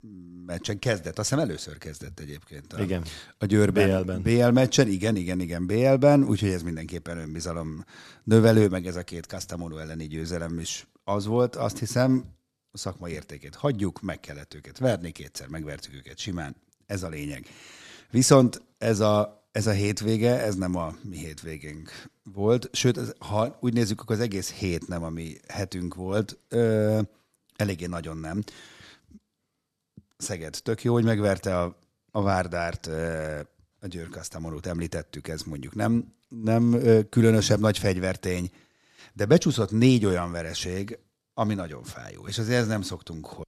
meccsen kezdett, azt hiszem először kezdett egyébként. A igen. A Győr BL meccsen. Igen, igen, igen, BL-ben, úgyhogy ez mindenképpen önbizalom növelő, meg ez a két Kastamonu elleni győzelem is az volt, azt hiszem. A szakma értékét. Hagyjuk, meg kellett őket verni, kétszer megvertük őket simán. Ez a lényeg. Viszont ez a, ez a hétvége, ez nem a mi hétvégénk volt. Sőt, ha úgy nézzük, akkor az egész hét nem a mi hetünk volt. Ö, eléggé nagyon nem. Szeged, tök jó, hogy megverte a, a várdárt, ö, a győrkasztamonót említettük, ez mondjuk nem, nem különösebb nagy fegyvertény, de becsúszott négy olyan vereség, ami nagyon fájó. És azért ez nem szoktunk,